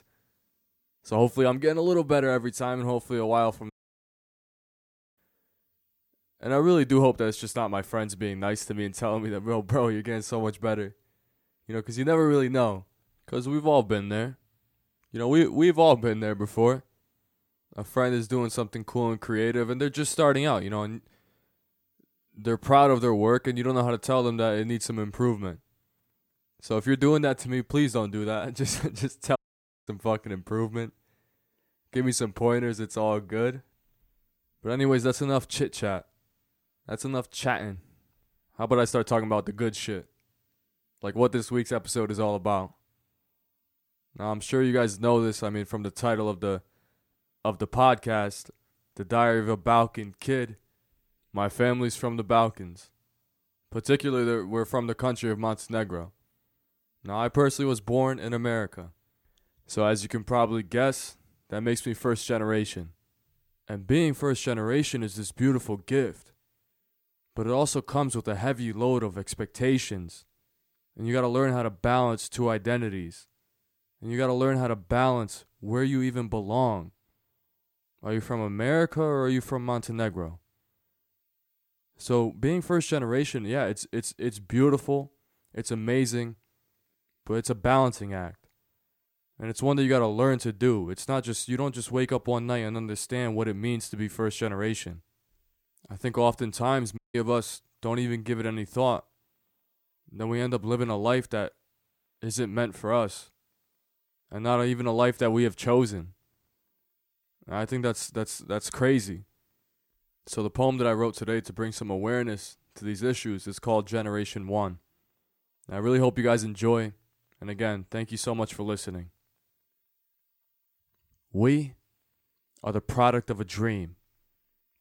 so hopefully I'm getting a little better every time and hopefully a while from And I really do hope that it's just not my friends being nice to me and telling me that bro, bro you're getting so much better. You know cuz you never really know cuz we've all been there. You know we we've all been there before. A friend is doing something cool and creative and they're just starting out, you know, and they're proud of their work and you don't know how to tell them that it needs some improvement. So if you're doing that to me, please don't do that. Just just tell some fucking improvement. Give me some pointers, it's all good. But anyways, that's enough chit-chat. That's enough chatting. How about I start talking about the good shit? Like what this week's episode is all about. Now, I'm sure you guys know this, I mean, from the title of the of the podcast, The Diary of a Balkan Kid. My family's from the Balkans. Particularly, the, we're from the country of Montenegro. Now, I personally was born in America. So, as you can probably guess, that makes me first generation. And being first generation is this beautiful gift. But it also comes with a heavy load of expectations. And you got to learn how to balance two identities. And you got to learn how to balance where you even belong. Are you from America or are you from Montenegro? So, being first generation, yeah, it's, it's, it's beautiful, it's amazing but it's a balancing act. And it's one that you got to learn to do. It's not just you don't just wake up one night and understand what it means to be first generation. I think oftentimes many of us don't even give it any thought. Then we end up living a life that isn't meant for us and not even a life that we have chosen. And I think that's, that's that's crazy. So the poem that I wrote today to bring some awareness to these issues is called Generation 1. And I really hope you guys enjoy and again, thank you so much for listening. We are the product of a dream.